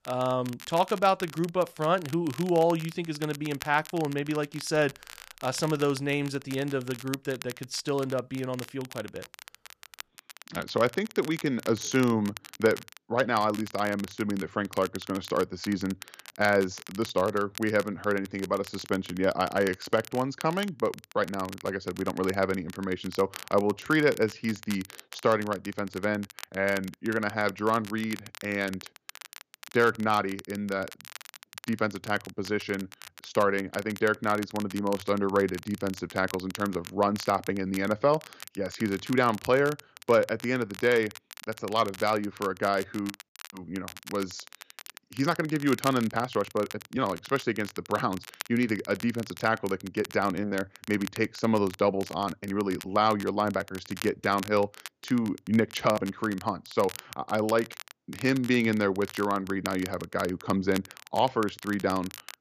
Um, talk about the group up front. Who who all you think is going to be impactful? And maybe like you said, uh, some of those names at the end of the group that that could still end up being on the field quite a bit. All right, so I think that we can assume that. Right now, at least I am assuming that Frank Clark is going to start the season as the starter. We haven't heard anything about a suspension yet. I, I expect one's coming, but right now, like I said, we don't really have any information. So I will treat it as he's the starting right defensive end. And you're going to have Jerron Reed and Derek Nottie in that defensive tackle position starting. I think Derek Nottie is one of the most underrated defensive tackles in terms of run stopping in the NFL. Yes, he's a two down player, but at the end of the day, that's a lot of value for a guy who, who you know, was, he's not going to give you a ton in the pass rush, but you know, like, especially against the Browns, you need a, a defensive tackle that can get down in there, maybe take some of those doubles on and really allow your linebackers to get downhill to Nick Chubb and Kareem Hunt. So I, I like him being in there with Jerron Reed. Now you have a guy who comes in, offers three down,